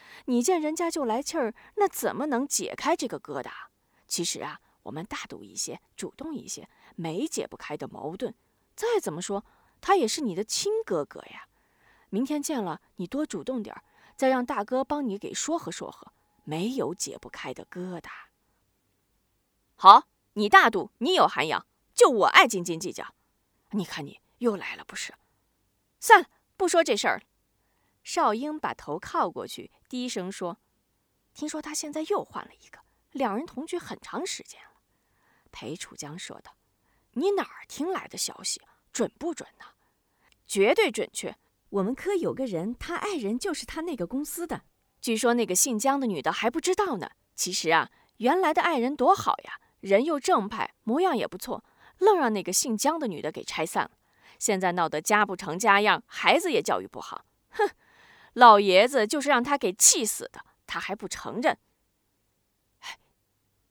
。你见人家就来气儿，那怎么能解开这个疙瘩、啊？其实啊，我们大度一些，主动一些，没解不开的矛盾。再怎么说，他也是你的亲哥哥呀。明天见了，你多主动点儿。再让大哥帮你给说和说和，没有解不开的疙瘩。好，你大度，你有涵养，就我爱斤斤计较。你看你又来了，不是？算了，不说这事儿了。少英把头靠过去，低声说：“听说他现在又换了一个，两人同居很长时间了。”裴楚江说道：“你哪儿听来的消息？准不准呢、啊？”“绝对准确。”我们科有个人，他爱人就是他那个公司的。据说那个姓江的女的还不知道呢。其实啊，原来的爱人多好呀，人又正派，模样也不错，愣让那个姓江的女的给拆散了。现在闹得家不成家样，孩子也教育不好。哼，老爷子就是让他给气死的，他还不承认。哎